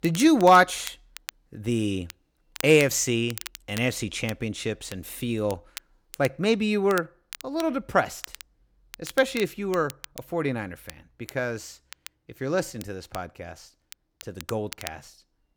Did you watch the AFC and AFC Championships and feel like maybe you were a little depressed? Especially if you were a 49er fan. Because if you're listening to this podcast, to the Gold Cast,